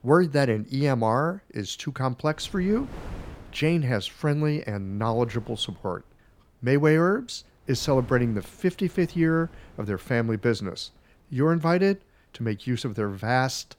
Worried that an EMR is too complex for you? Jane has friendly and knowledgeable support Mayway Herbs is celebrating the 55th year of their family business. You're invited to make use of their vast